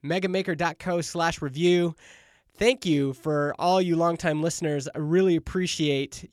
Megamaker.co slash review. Thank you for all you longtime listeners. I really appreciate